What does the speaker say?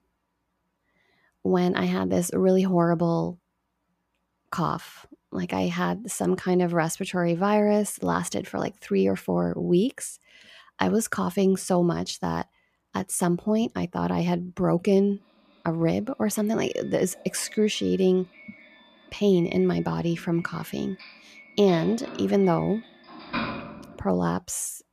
when I had this really horrible cough. Like I had some kind of respiratory virus, lasted for like three or four weeks. I was coughing so much that at some point I thought I had broken. A rib or something like this excruciating pain in my body from coughing. And even though prolapse